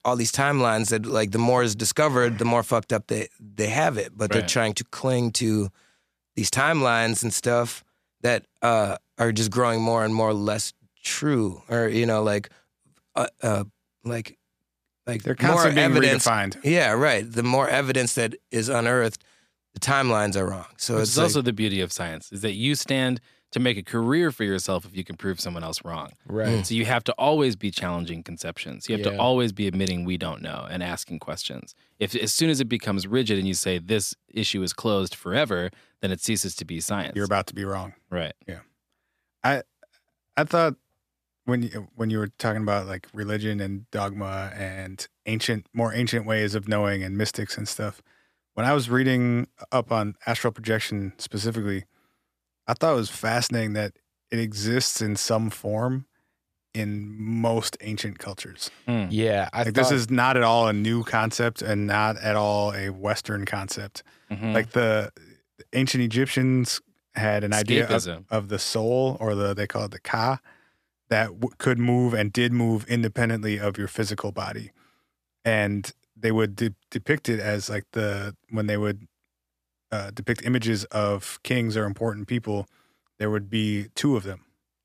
all these timelines that, like, the more is discovered, the more fucked up they, they have it. But right. they're trying to cling to these timelines and stuff that uh, are just growing more and more less true or, you know, like, uh, uh, like, like they're constantly more evidence, being Yeah, right. The more evidence that is unearthed, the timelines are wrong. So it's, it's also like, the beauty of science is that you stand to make a career for yourself if you can prove someone else wrong. Right. So you have to always be challenging conceptions. You have yeah. to always be admitting we don't know and asking questions. If as soon as it becomes rigid and you say this issue is closed forever, then it ceases to be science. You're about to be wrong. Right. Yeah. I I thought when you, when you were talking about like religion and dogma and ancient, more ancient ways of knowing and mystics and stuff, when I was reading up on astral projection specifically, I thought it was fascinating that it exists in some form in most ancient cultures. Hmm. Yeah. I like thought... This is not at all a new concept and not at all a Western concept. Mm-hmm. Like the, the ancient Egyptians had an Skephism. idea of, of the soul or the, they call it the Ka, that w- could move and did move independently of your physical body. And they would de- depict it as like the when they would uh, depict images of kings or important people, there would be two of them